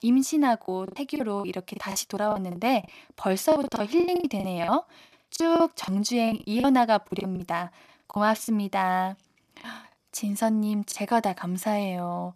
임신하고 태교로 이렇게 다시 돌아왔는데 벌써부터 힐링이 되네요. 쭉 정주행 이어나가 보렵니다. 고맙습니다. 진선 님 제가 다 감사해요.